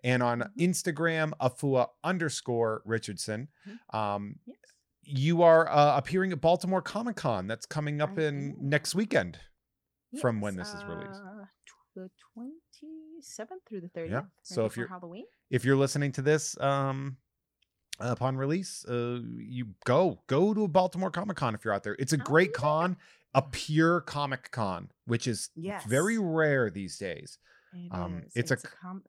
and on mm-hmm. Instagram, Afua underscore Richardson. Mm-hmm. Um, yes. You are uh, appearing at Baltimore Comic Con. That's coming up I in think. next weekend yes. from when this is uh, released. T- the 20- Seventh through the thirtieth. Yeah. So 30th if you Halloween, if you're listening to this, um, upon release, uh, you go go to a Baltimore Comic Con if you're out there. It's a great con, either. a pure comic con, which is yes. very rare these days. It um, it's, it's a, a com-